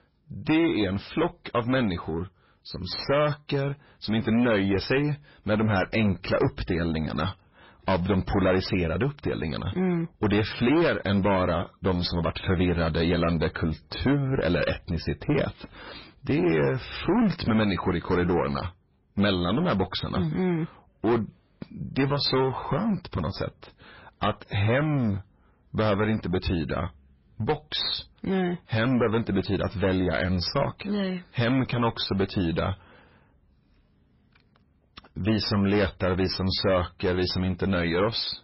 Det är en flock av människor som söker, som inte nöjer sig med de här enkla uppdelningarna av de polariserade uppdelningarna. Mm. Och det är fler än bara de som har varit förvirrade gällande kultur eller etnicitet. Det är fullt med människor i korridorerna mellan de här boxarna. Mm-hmm. Och det var så skönt på något sätt att hem, behöver inte betyda box. Nej. Hem behöver inte betyda att välja en sak. Nej. Hem kan också betyda vi som letar, vi som söker, vi som inte nöjer oss.